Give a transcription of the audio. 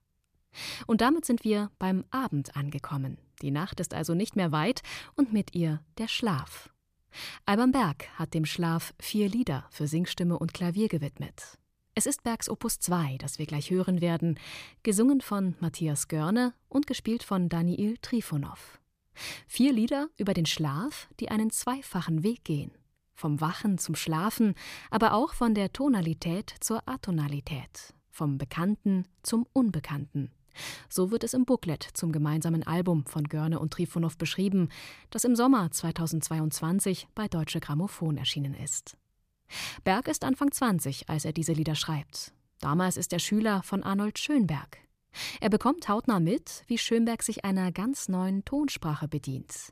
Und damit sind wir beim Abend angekommen. Die Nacht ist also nicht mehr weit und mit ihr der Schlaf. Alban Berg hat dem Schlaf vier Lieder für Singstimme und Klavier gewidmet. Es ist Bergs Opus 2, das wir gleich hören werden, gesungen von Matthias Görne und gespielt von Daniel Trifonov. Vier Lieder über den Schlaf, die einen zweifachen Weg gehen. Vom Wachen zum Schlafen, aber auch von der Tonalität zur Atonalität. Vom Bekannten zum Unbekannten. So wird es im Booklet zum gemeinsamen Album von Görne und Trifonov beschrieben, das im Sommer 2022 bei Deutsche Grammophon erschienen ist. Berg ist Anfang 20, als er diese Lieder schreibt. Damals ist er Schüler von Arnold Schönberg. Er bekommt hautnah mit, wie Schönberg sich einer ganz neuen Tonsprache bedient,